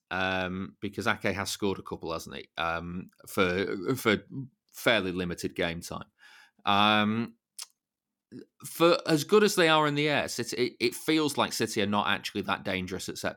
um, because Ake has scored a couple, hasn't he? Um, for for fairly limited game time. Um, for as good as they are in the air, City, it it feels like City are not actually that dangerous at